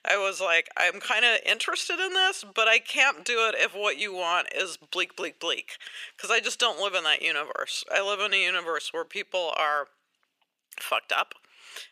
I was like, I'm kind of interested in this, but I can't do it if what you want is bleak, bleak, bleak. Because I just don't live in that universe. I live in a universe where people are fucked up